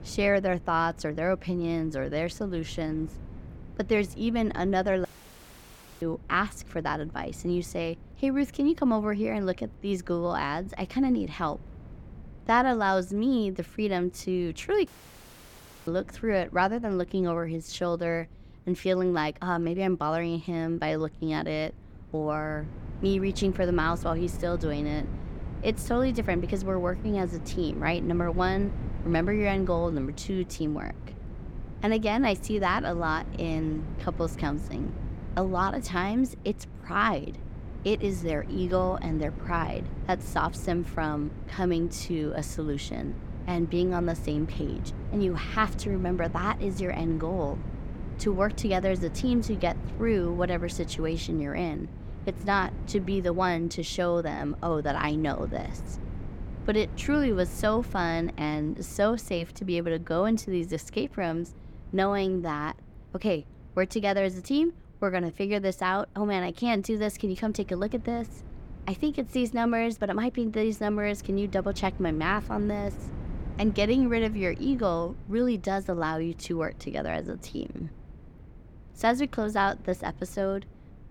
share their thoughts or their opinions or their solutions but there's even another level you ask for that advice and you say, Hey, Ruth, can you come over here and look at these Google ads? I kind of need help. That allows me the freedom to truly and look through it rather than looking over his shoulder and feeling like, oh, maybe I'm bothering him by looking at it or me reaching for the mouse while he's still doing it. It's totally different because we're working as a team, right? Number one, remember your end goal. Number two, teamwork. And again, I see that a lot in couples counseling. A lot of times it's pride, it is their ego and their pride that stops them from coming to a solution and being on the same page. And you have to remember that is your end goal to work together as a team to get through whatever situation you're in. It's not to be the one to show them, oh, that I know this. But it truly was so fun and so safe to be able to go into these escape rooms. Knowing that, okay, we're together as a team. We're gonna figure this out. Oh man, I can't do this. Can you come take a look at this? I think it's these numbers, but it might be these numbers. Can you double check my math on this? And getting rid of your ego really does allow you to work together as a team. So, as we close out this episode,